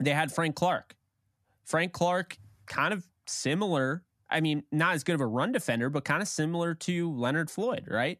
they had Frank Clark. Frank Clark kind of similar I mean, not as good of a run defender, but kind of similar to Leonard Floyd, right?